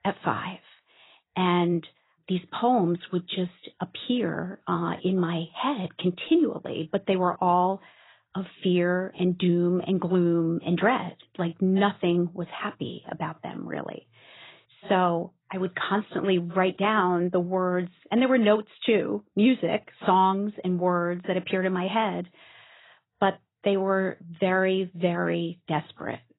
At five. And these poems would just appear uh, in my head continually, but they were all. Of fear and doom and gloom and dread. Like nothing was happy about them, really. So I would constantly write down the words. And there were notes, too, music, songs, and words that appeared in my head. But they were very, very desperate